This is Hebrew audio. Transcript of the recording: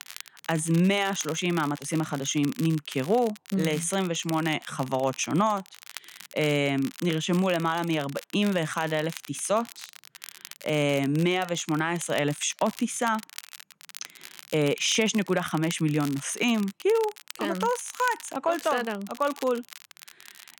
אז 130 מהמטוסים החדשים נמכרו mm-hmm. ל-28 חברות שונות, אה, נרשמו למעלה מ-41,000 טיסות, אה, 118,000 שעות טיסה. 6.5 מיליון נוסעים, כאילו, כן. המטוס חץ, הכל, הכל טוב, הכל בסדר, הכל קול. Cool.